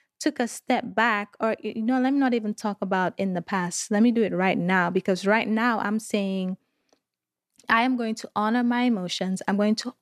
took a step back or you know let me not even talk about in the past let me do it right now because right now i'm saying i am going to honor my emotions i'm going to